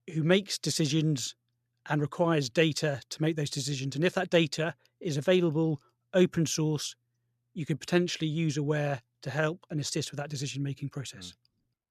who makes decisions and requires data to make those decisions. And if that data is available, open source, you could potentially use AWARE to help and assist with that decision making process. Mm-hmm.